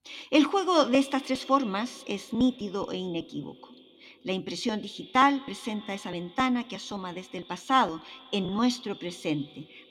El juego de estas tres formas es nítido e inequívoco. La impresión digital presenta esa ventana que asoma desde el pasado en nuestro presente,